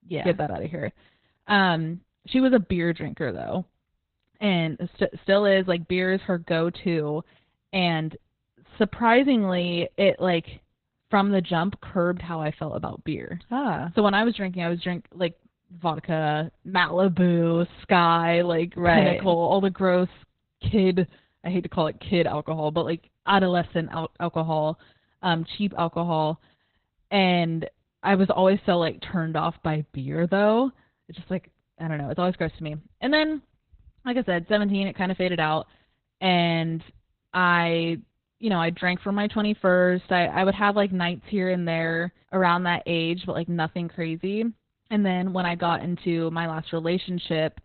yeah, get that out of here. Um, she was a beer drinker though, and st- still is. Like beer is her go-to, and surprisingly, it like from the jump curbed how I felt about beer. Ah, so when I was drinking, I was drink like vodka, Malibu, Sky, like right. Pinnacle, all the gross kid i hate to call it kid alcohol but like adolescent alcohol um, cheap alcohol and i was always so like turned off by beer though it's just like i don't know it's always gross to me and then like i said 17 it kind of faded out and i you know i drank from my 21st I, I would have like nights here and there around that age but like nothing crazy and then when i got into my last relationship